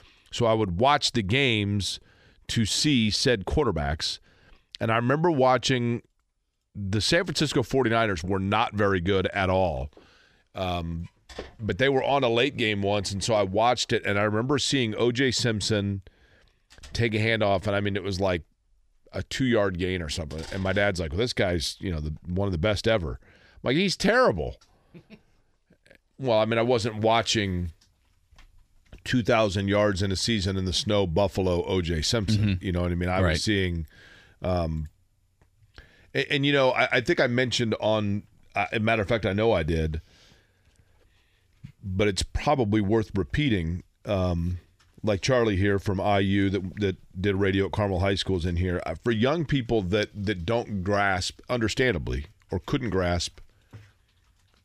So I would watch the games to see said quarterbacks. And I remember watching the San Francisco 49ers were not very good at all. Um, but they were on a late game once. And so I watched it and I remember seeing OJ Simpson take a handoff. And I mean, it was like a two yard gain or something. And my dad's like, well, this guy's, you know, the, one of the best ever. I'm like, he's terrible. well, I mean, I wasn't watching 2,000 yards in a season in the snow Buffalo OJ Simpson. Mm-hmm. You know what I mean? I right. was seeing. Um, and, and, you know, I, I think I mentioned on uh, as a matter of fact, I know I did. But it's probably worth repeating, um, like Charlie here from IU that that did radio at Carmel High School is in here for young people that that don't grasp, understandably or couldn't grasp,